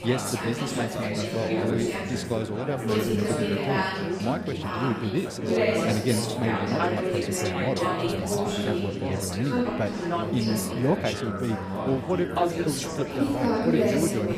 Yes, the business makes money as well. And we disclose all of our fees and everything we do. My question to you would be this is, and again, maybe you're not the right person for our model, which is fine because we don't work with everyone anyway. But in your case, it would be, well, what if. It was flipped the other way. What if you were doing a